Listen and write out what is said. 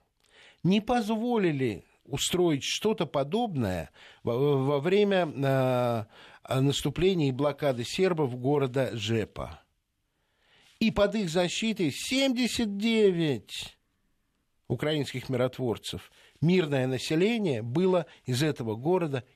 не позволили устроить что-то подобное во время наступления и блокады сербов города Жепа. И под их защитой 79 украинских миротворцев, мирное население, было из этого города